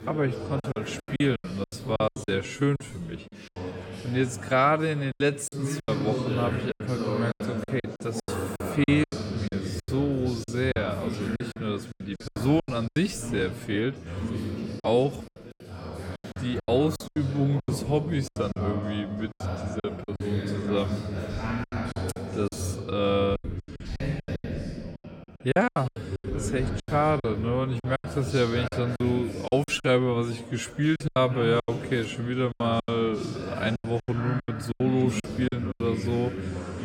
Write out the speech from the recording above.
aber ich konnte halt spielen und das war sehr schön für mich. Und jetzt gerade in den letzten zwei Wochen habe ich einfach gemerkt, okay, das fehlt mir so sehr. Also nicht nur, dass mir die Person an sich sehr fehlt, auch die Ausübung des Hobbys dann irgendwie mit dieser Person zusammen. Das äh, ja ist echt schade. Ne? Und ich merke das ja, wenn ich dann so aufschreibe, was ich gespielt habe. Ja, okay, schon wieder mal eine Woche nur mit Solo spielen oder so.